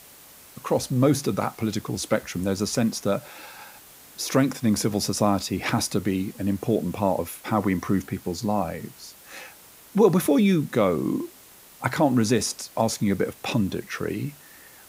across most of that political spectrum, there's a sense that strengthening civil society has to be an important part of how we improve people's lives. Well, before you go, I can't resist asking you a bit of punditry.